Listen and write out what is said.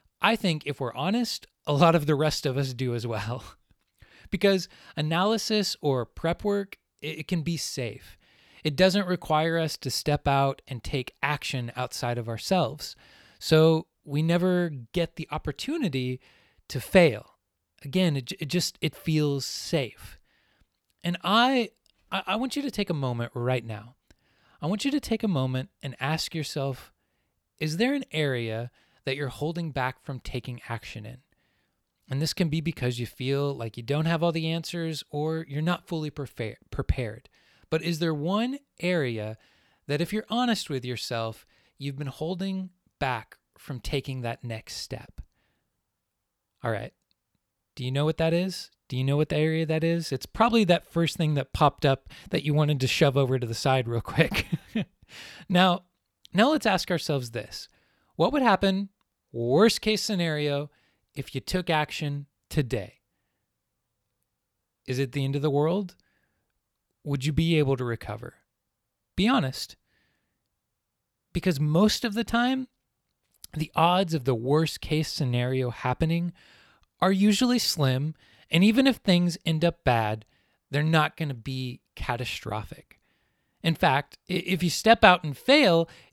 I think if we're honest, a lot of the rest of us do as well. because analysis or prep work, it, it can be safe. It doesn't require us to step out and take action outside of ourselves. So we never get the opportunity to fail. Again, it, it just it feels safe. And I, I want you to take a moment right now. I want you to take a moment and ask yourself Is there an area that you're holding back from taking action in? And this can be because you feel like you don't have all the answers or you're not fully prepared. But is there one area that, if you're honest with yourself, you've been holding back from taking that next step? All right do you know what that is do you know what the area that is it's probably that first thing that popped up that you wanted to shove over to the side real quick now now let's ask ourselves this what would happen worst case scenario if you took action today is it the end of the world would you be able to recover be honest because most of the time the odds of the worst case scenario happening are usually slim, and even if things end up bad, they're not gonna be catastrophic. In fact, if you step out and fail,